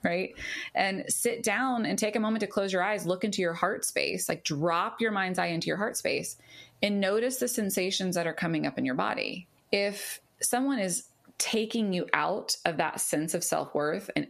right? And sit down and take a moment to close your eyes, look into your heart space, like drop your mind's eye into your heart space and notice the sensations that are coming up in your body. If someone is taking you out of that sense of self worth and